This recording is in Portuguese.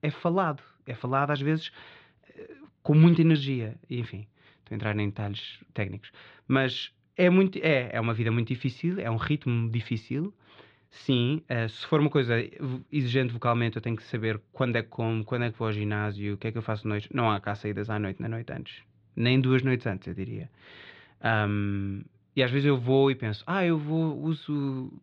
é falado É falado às vezes com muita energia e, Enfim, estou a entrar em detalhes técnicos Mas é muito é, é uma vida muito difícil É um ritmo difícil Sim, uh, se for uma coisa exigente vocalmente Eu tenho que saber quando é que como Quando é que vou ao ginásio O que é que eu faço de noite Não há caçaídas das à noite, na noite antes Nem duas noites antes, eu diria um, e às vezes eu vou e penso, ah, eu vou. Uso